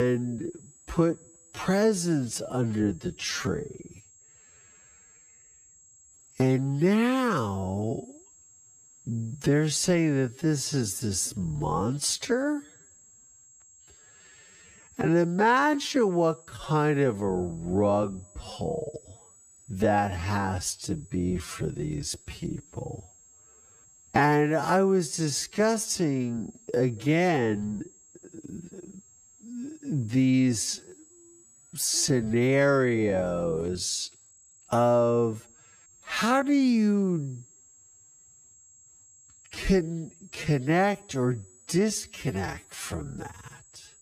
put presents under the tree. And now they're saying that this is this monster? and imagine what kind of a rug pull that has to be for these people and i was discussing again these scenarios of how do you con- connect or disconnect from that